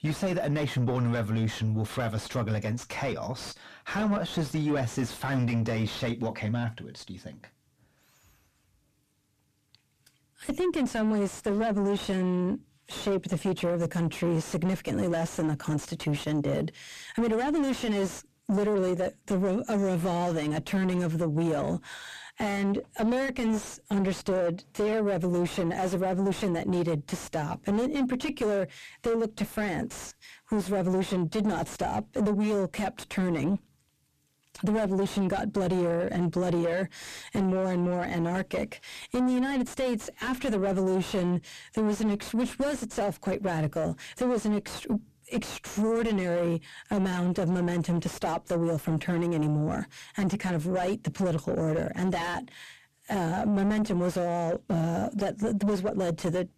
you say that a nation born in revolution will forever struggle against chaos. How much does the US's founding day shape what came afterwards, do you think? I think in some ways the revolution shaped the future of the country significantly less than the constitution did. I mean, a revolution is literally the, the re, a revolving, a turning of the wheel and Americans understood their revolution as a revolution that needed to stop and in particular they looked to france whose revolution did not stop and the wheel kept turning the revolution got bloodier and bloodier and more and more anarchic in the united states after the revolution there was an ex- which was itself quite radical there was an ex- Extraordinary amount of momentum to stop the wheel from turning anymore and to kind of write the political order. And that uh, momentum was all uh, that was what led to